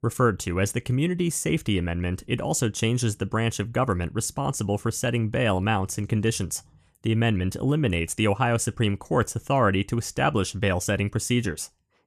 Referred to as the Community Safety Amendment, it also changes the branch of government responsible for setting bail amounts and conditions the amendment eliminates the ohio supreme court's authority to establish bail-setting procedures